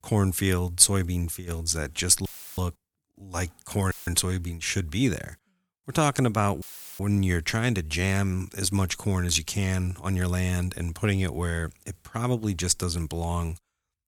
cornfield, soybean fields that just look like corn and soybeans should be there. We're talking about when you're trying to jam as much corn as you can on your land and putting it where it probably just doesn't belong